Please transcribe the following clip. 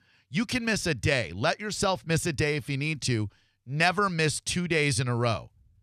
you can miss a day let yourself miss a day if you need to never miss two days in a row